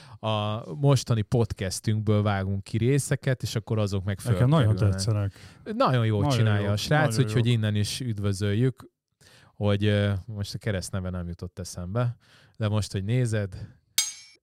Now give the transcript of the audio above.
a mostani podcastünkből vágunk ki részeket, és akkor azok meg Nekem nagyon tetszenek. Nagyon, jót nagyon csinálja jó csinálja a srác, úgyhogy innen is üdvözöljük, hogy most a keresztneve nem jutott eszembe, de most, hogy nézed,